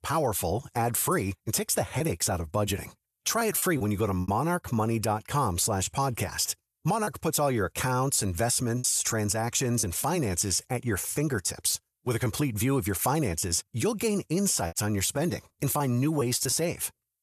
powerful, ad-free, and takes the headaches out of budgeting. Try it free when you go to monarchmoney.com/podcast. Monarch puts all your accounts, investments, transactions, and finances at your fingertips. With a complete view of your finances, you'll gain insights on your spending and find new ways to save.